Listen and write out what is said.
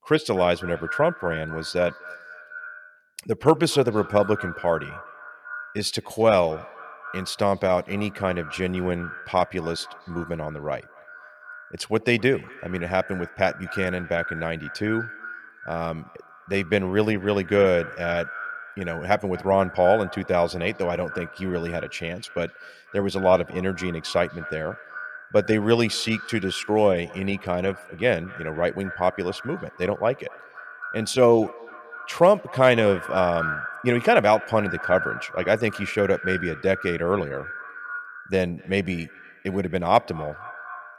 crystallized whenever trump ran was that the purpose of the republican party is to quell and stomp out any kind of genuine populist movement on the right. It's what they do. I mean, it happened with Pat Buchanan back in 92. Um, they've been really, really good at, you know, it happened with Ron Paul in 2008, though I don't think he really had a chance, but there was a lot of energy and excitement there. But they really seek to destroy any kind of, again, you know, right wing populist movement. They don't like it. And so Trump kind of, um, you know, he kind of outpunted the coverage. Like I think he showed up maybe a decade earlier than maybe it would have been optimal.